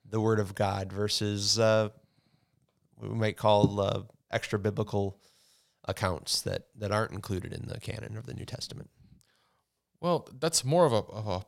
the Word of God versus uh, what we might call uh, extra biblical accounts that, that aren't included in the canon of the New Testament? Well, that's more of a, of a